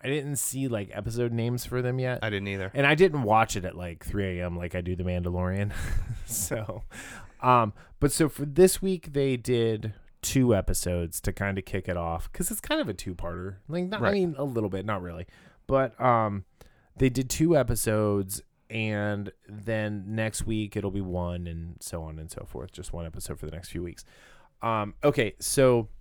i didn't see like episode names for them yet i didn't either and i didn't watch it at like 3 a.m like i do the mandalorian so um but so for this week they did two episodes to kind of kick it off because it's kind of a two-parter like not, right. i mean a little bit not really but um they did two episodes and then next week it'll be one and so on and so forth just one episode for the next few weeks um, okay, so